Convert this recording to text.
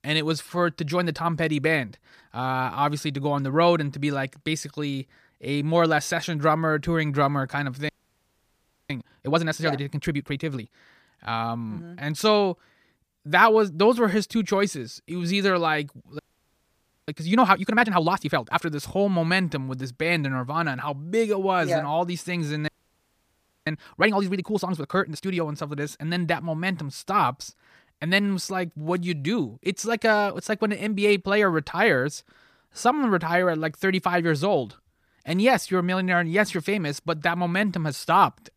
and it was for to join the tom petty band uh, obviously to go on the road and to be like basically a more or less session drummer touring drummer kind of thing it wasn't necessarily yeah. to contribute creatively um, mm-hmm. and so that was those were his two choices it was either like like because you know how you can imagine how lost he felt after this whole momentum with this band and nirvana and how big it was yeah. and all these things and then writing all these really cool songs with kurt in the studio and stuff like this and then that momentum stops and then it's like what do you do it's like a it's like when an nba player retires some of them retire at like 35 years old And yes, you're a millionaire and yes, you're famous, but that momentum has stopped.